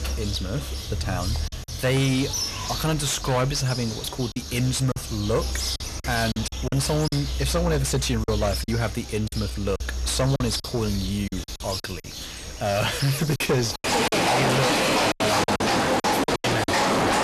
Innsmouth, the town, they are kind of described as having what's called the Innsmouth look. And when someone, if someone ever said to you in real life, you have the Innsmouth look, someone is calling you ugly uh, because they look. Um, that's, what, that's what they meant. Oh,